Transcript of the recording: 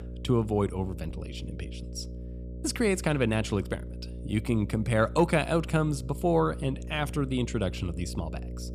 to avoid overventilation in patients. This creates kind of a natural experiment. You can compare OCA outcomes before and after the introduction of these small bags